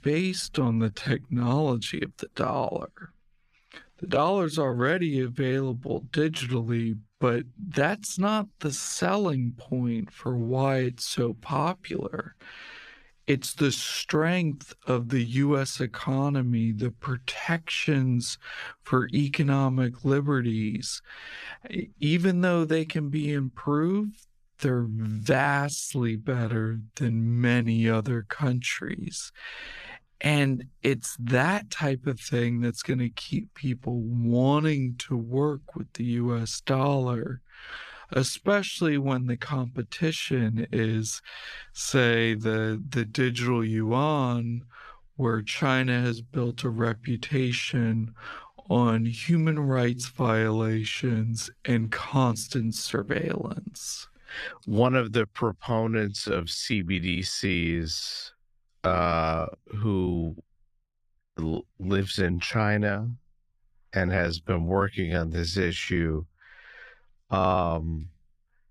based on the technology of the dollar the dollar's already available digitally but that's not the selling point for why it's so popular it's the strength of the U.S. economy, the protections for economic liberties. Even though they can be improved, they're vastly better than many other countries. And it's that type of thing that's going to keep people wanting to work with the U.S. dollar, especially when the competition is, say, the the digital yuan, where China has built a reputation on human rights violations and constant surveillance. One of the proponents of CBDCs, uh, who Lives in China, and has been working on this issue, um,